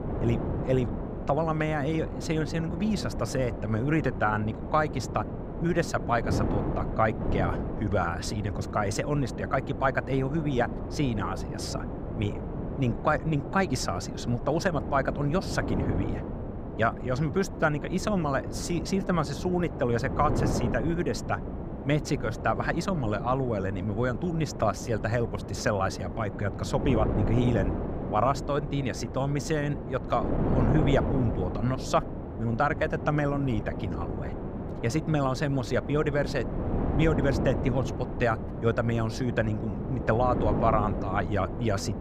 eli tavallaan meidän ei, se ei ole niin viisasta se, että me yritetään niin kaikista yhdessä paikassa tuottaa kaikkea hyvää siinä, koska ei se onnistu. Ja kaikki paikat ei ole hyviä siinä asiassa, niin, kuin ka- niin kuin kaikissa asioissa, mutta useimmat paikat on jossakin hyviä. Ja jos me pystytään niin isommalle si- siirtämään se suunnittelu ja se katse siitä yhdestä, metsiköstä vähän isommalle alueelle, niin me voidaan tunnistaa sieltä helposti sellaisia paikkoja, jotka sopivat niinku hiilen varastointiin ja sitomiseen, jotka on hyviä puuntuotannossa. Minun on tärkeää, että meillä on niitäkin alueet. Ja sitten meillä on semmoisia biodiversiteettihotspotteja, joita meidän on syytä niiden niinku laatua parantaa ja, ja